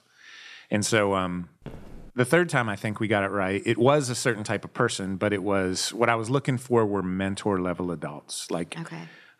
And so. Um, the third time I think we got it right, it was a certain type of person, but it was what I was looking for were mentor level adults. Like, okay.